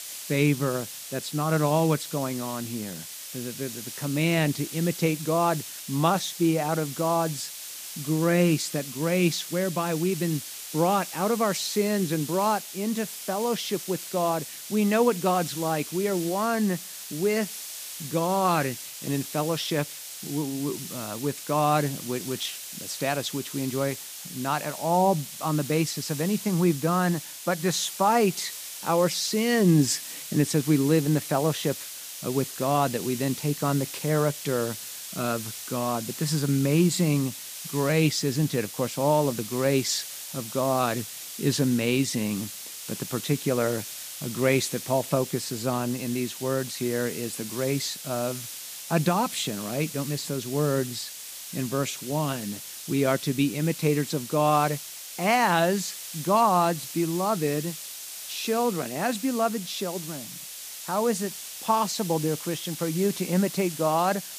favor. That's not at all what's going on here. The, the, the, the command to imitate God must be out of God's grace that grace whereby we've been brought out of our sins and brought into fellowship with God we know what God's like we are one with God and in fellowship with God which a status which we enjoy not at all on the basis of anything we've done but despite our sins and it says we live in the fellowship with God that we then take on the character of God. But this is amazing grace, isn't it? Of course, all of the grace of God is amazing. But the particular grace that Paul focuses on in these words here is the grace of adoption, right? Don't miss those words in verse one. We are to be imitators of God as God's beloved children. As beloved children. How is it? possible dear christian for you to imitate god